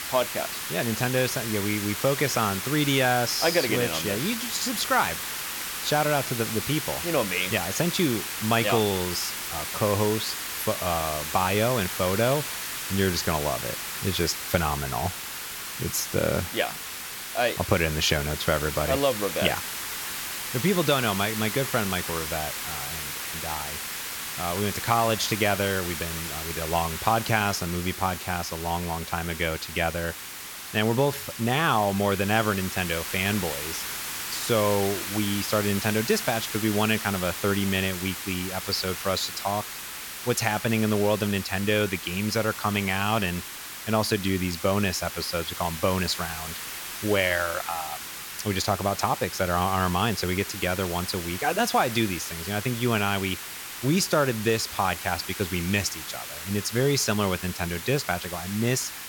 podcast. Yeah, Nintendo. Yeah, we we focus on 3DS. I gotta get it. Yeah, you just subscribe shout it out to the, the people you know me yeah I sent you Michael's uh, co-host fo- uh, bio and photo and you're just gonna love it it's just phenomenal it's the yeah I, I'll put it in the show notes for everybody I love Revette. yeah if people don't know my, my good friend Michael Ravette uh, and and I uh, we went to college together we've been uh, we did a long podcast a movie podcast a long long time ago together and we're both now more than ever Nintendo fanboys so we started nintendo dispatch because we wanted kind of a 30 minute weekly episode for us to talk what's happening in the world of nintendo the games that are coming out and and also do these bonus episodes we call them bonus round where um, we just talk about topics that are on our mind so we get together once a week that's why i do these things you know i think you and i we we started this podcast because we missed each other and it's very similar with nintendo dispatch i go i miss